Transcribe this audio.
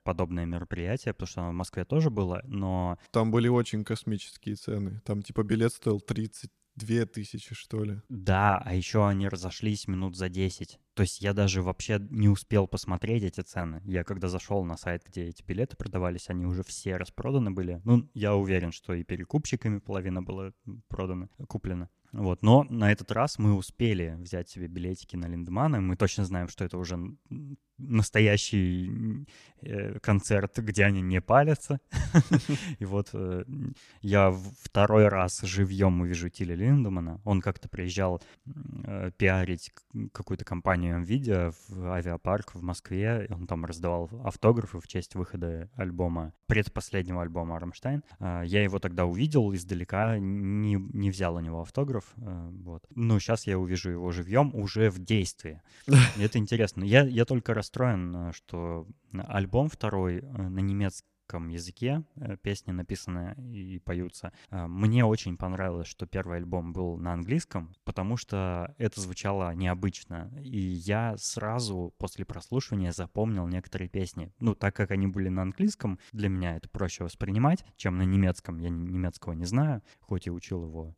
подобное мероприятие, потому что в Москве тоже было, но... Там были очень космические цены. Там, типа, билет стоил 30 две тысячи, что ли. Да, а еще они разошлись минут за десять. То есть я даже вообще не успел посмотреть эти цены. Я когда зашел на сайт, где эти билеты продавались, они уже все распроданы были. Ну, я уверен, что и перекупщиками половина была продана, куплена. Вот. Но на этот раз мы успели взять себе билетики на Линдмана. Мы точно знаем, что это уже настоящий э, концерт, где они не палятся. И вот э, я второй раз живьем увижу Тиля Линдемана. Он как-то приезжал э, пиарить какую-то компанию видео в авиапарк в Москве. Он там раздавал автографы в честь выхода альбома, предпоследнего альбома «Армштайн». Э, я его тогда увидел издалека, не, не взял у него автограф. Э, вот. Но сейчас я увижу его живьем уже в действии. Это интересно. Я, я только раз что альбом второй на немецкий языке песни написаны и поются. Мне очень понравилось, что первый альбом был на английском, потому что это звучало необычно, и я сразу после прослушивания запомнил некоторые песни, ну так как они были на английском, для меня это проще воспринимать, чем на немецком. Я немецкого не знаю, хоть и учил его